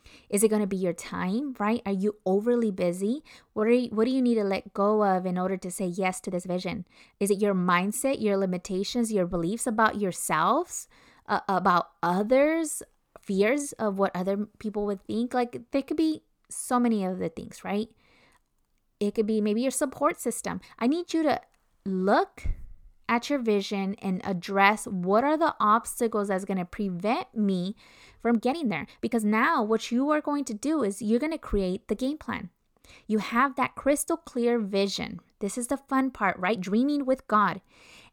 Is it going to be your time, right? Are you overly busy? What are you, what do you need to let go of in order to say yes to this vision? Is it your mindset, your limitations, your beliefs about yourselves, uh, about others, fears of what other people would think? Like they could be so many of the things right it could be maybe your support system i need you to look at your vision and address what are the obstacles that's going to prevent me from getting there because now what you are going to do is you're going to create the game plan you have that crystal clear vision this is the fun part right dreaming with god